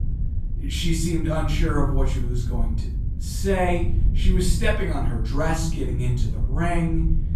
She seemed unsure of what she was going to say. She was stepping on her dress getting into the ring.